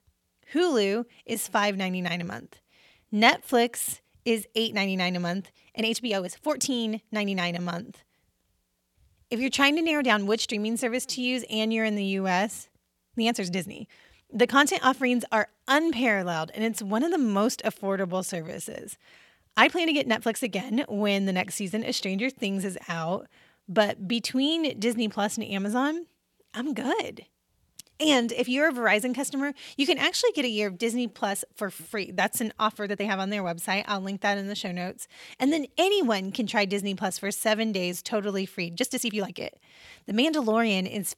Hulu is $5.99 a month, Netflix is $8.99 a month, and HBO is $14.99 a month. If you're trying to narrow down which streaming service to use and you're in the US, the answer is Disney. The content offerings are unparalleled and it's one of the most affordable services. I plan to get Netflix again when the next season of Stranger Things is out, but between Disney Plus and Amazon, I'm good. And if you're a Verizon customer, you can actually get a year of Disney Plus for free. That's an offer that they have on their website. I'll link that in the show notes. And then anyone can try Disney Plus for 7 days totally free just to see if you like it. The Mandalorian is